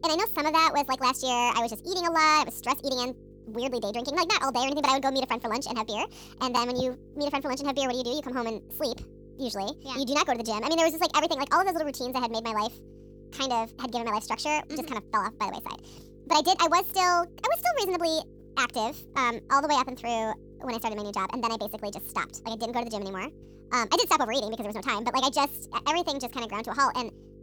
and i know some of that was like last year i was just eating a lot i was stress eating and weirdly day drinking like not all day or anything but i would go meet a friend for lunch and have beer and then when you meet a friend for lunch and have beer what do you do you come home and sleep usually yeah you do not go to the gym i mean there was just like everything like all of those little routines that had made my life kind of had given my life structure mm-hmm. just kind of fell off by the wayside but i did i was still i was still reasonably Active, um, all the way up and through when I started my new job, and then I basically just stopped. Like I didn't go to the gym anymore. Um, I did stop overeating because there was no time, but like I just everything just kind of ground to a halt. And